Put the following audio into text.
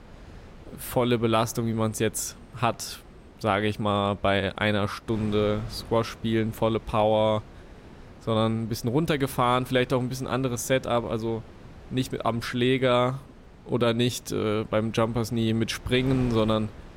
volle Belastung, wie man es jetzt hat, sage ich mal bei einer Stunde Squash spielen volle Power sondern ein bisschen runtergefahren, vielleicht auch ein bisschen anderes Setup, also nicht mit am Schläger oder nicht äh, beim Jumpers nie mit Springen, sondern